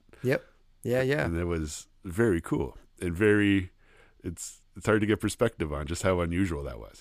Yep. Yeah, yeah, and it was very cool and very, it's it's hard to get perspective on just how unusual that was.